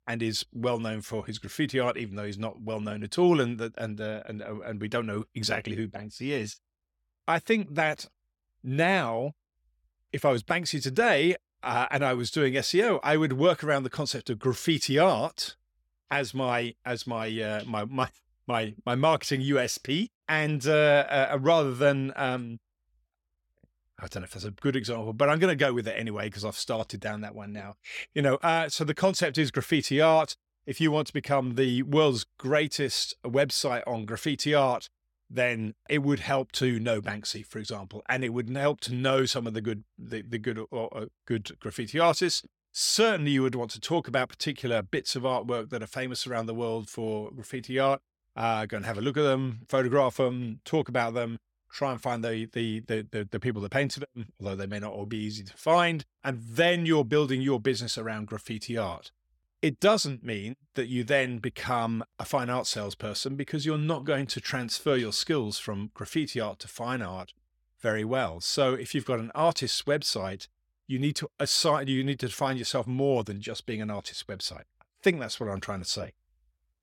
and is well known for his graffiti art, even though he's not well known at all. And, and, uh, and, uh, and we don't know exactly who Banksy is. I think that now, if I was Banksy today uh, and I was doing SEO, I would work around the concept of graffiti art. As my as my, uh, my my my my marketing USP, and uh, uh, rather than um, I don't know if that's a good example, but I'm going to go with it anyway because I've started down that one now. You know, uh, so the concept is graffiti art. If you want to become the world's greatest website on graffiti art, then it would help to know Banksy, for example, and it would help to know some of the good the, the good uh, uh, good graffiti artists. Certainly, you would want to talk about particular bits of artwork that are famous around the world for graffiti art. Uh, go and have a look at them, photograph them, talk about them, try and find the, the, the, the, the people that painted them, although they may not all be easy to find. And then you're building your business around graffiti art. It doesn't mean that you then become a fine art salesperson because you're not going to transfer your skills from graffiti art to fine art very well. So if you've got an artist's website, You need to assign. You need to find yourself more than just being an artist's website. I think that's what I'm trying to say.